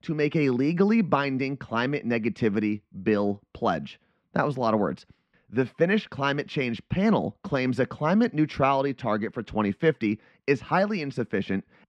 to make a legally binding climate negativity bill pledge. That was a lot of words. The Finnish climate change panel claims a climate neutrality target for 2050 is highly insufficient.